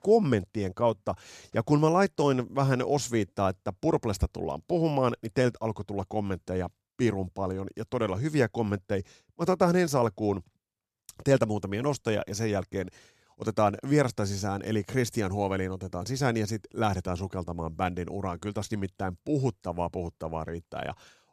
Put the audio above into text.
kommenttien kautta, ja kun mä laitoin vähän osviittaa, että Purplesta tullaan puhumaan, niin teiltä alkoi tulla kommentteja pirun paljon, ja todella hyviä kommentteja, Otetaan tähän ensi alkuun teiltä muutamia nostoja ja sen jälkeen otetaan vierasta sisään, eli Christian Huovelin otetaan sisään ja sitten lähdetään sukeltamaan bändin uraan. Kyllä tässä nimittäin puhuttavaa, puhuttavaa riittää ja